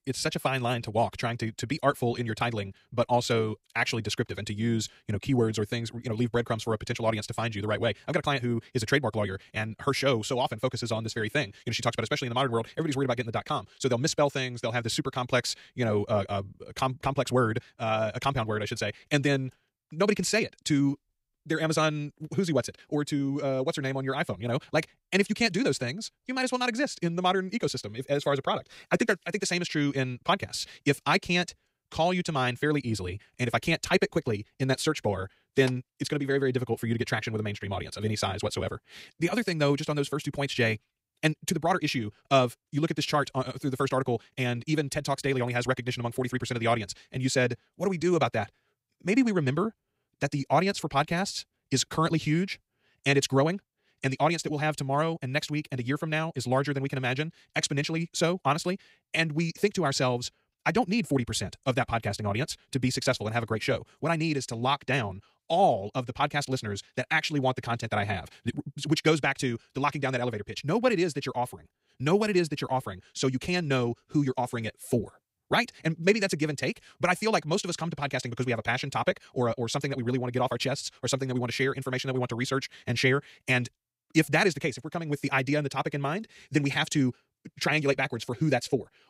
it's such a fine line to walk trying to to be artful in your titling but also actually descriptive and to use you know keywords or things you know leave breadcrumbs for a potential audience to find you the right way i've got a client who is a trademark lawyer and her show so often focuses on this very thing you know she talks about especially in the modern world everybody's worried about getting the dot com so they'll misspell things they'll have this super complex you know uh, uh com- complex word uh a compound word i should say and then Nobody can say it to their Amazon who's what's it or to uh what's her name on your iPhone, you know? Like and if you can't do those things, you might as well not exist in the modern ecosystem if as far as a product. I think that I think the same is true in podcasts. If I can't call you to mind fairly easily and if I can't type it quickly in that search bar, then it's going to be very, very difficult for you to get traction with a mainstream audience of any size whatsoever. The other thing, though, just on those first two points, Jay, and to the broader issue of you look at this chart through the first article, and even TED Talks Daily only has recognition among 43% of the audience. And you said, what do we do about that? Maybe we remember that the audience for podcasts is currently huge. And it's growing, and the audience that we'll have tomorrow and next week and a year from now is larger than we can imagine, exponentially so, honestly. And we think to ourselves, I don't need 40% of that podcasting audience to be successful and have a great show. What I need is to lock down. All of the podcast listeners that actually want the content that I have, which goes back to the locking down that elevator pitch. Know what it is that you're offering. Know what it is that you're offering so you can know who you're offering it for right and maybe that's a give and take but i feel like most of us come to podcasting because we have a passion topic or a, or something that we really want to get off our chests or something that we want to share information that we want to research and share and if that is the case if we're coming with the idea and the topic in mind then we have to triangulate backwards for who that's for